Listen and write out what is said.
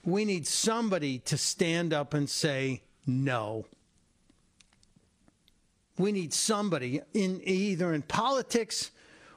we need somebody to stand up and say no. We need somebody in either in politics